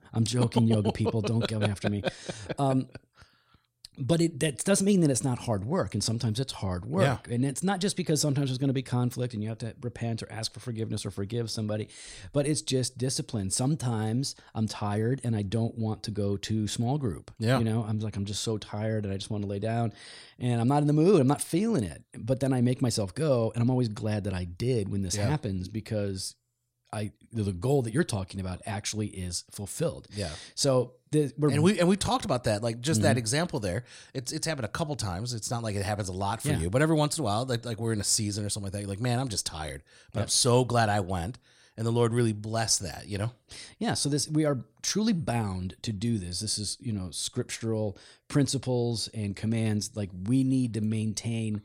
I'm joking. Oh. Yoga people don't go after me. Um, but it, that doesn't mean that it's not hard work, and sometimes it's hard work, yeah. and it's not just because sometimes there's going to be conflict, and you have to repent or ask for forgiveness or forgive somebody. But it's just discipline. Sometimes I'm tired, and I don't want to go to small group. Yeah. you know, I'm like I'm just so tired, and I just want to lay down, and I'm not in the mood, I'm not feeling it. But then I make myself go, and I'm always glad that I did when this yeah. happens because I the goal that you're talking about actually is fulfilled. Yeah, so. The, and, we, and we talked about that like just mm-hmm. that example there it's it's happened a couple times it's not like it happens a lot for yeah. you but every once in a while like, like we're in a season or something like that you're like man i'm just tired but yep. i'm so glad i went and the lord really blessed that you know yeah so this we are truly bound to do this this is you know scriptural principles and commands like we need to maintain